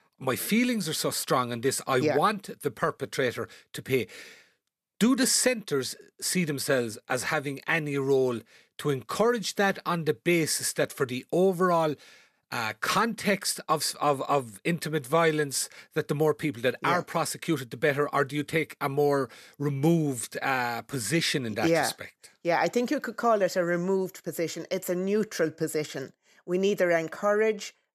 my feelings are so strong on this, I yeah. want the perpetrator to pay. Do the centres see themselves as having any role to encourage that on the basis that for the overall uh, context of, of, of intimate violence, that the more people that yeah. are prosecuted, the better, or do you take a more removed uh, position in that yeah. respect? Yeah, I think you could call it a removed position. It's a neutral position. We neither encourage